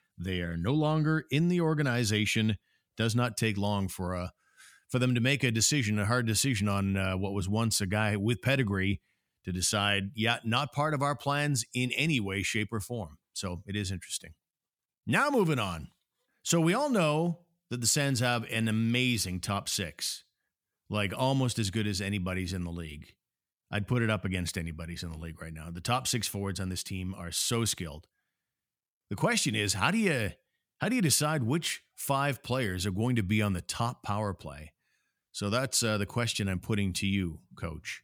they are no longer in the organization does not take long for, a, for them to make a decision a hard decision on uh, what was once a guy with pedigree to decide yeah not part of our plans in any way shape or form so it is interesting now moving on so we all know that the Sens have an amazing top six like almost as good as anybody's in the league i'd put it up against anybody's in the league right now the top six forwards on this team are so skilled. The question is, how do, you, how do you decide which five players are going to be on the top power play? So that's uh, the question I'm putting to you, coach.